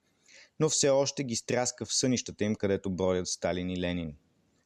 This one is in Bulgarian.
но все още ги стряска в сънищата им, където бродят Сталин и Ленин.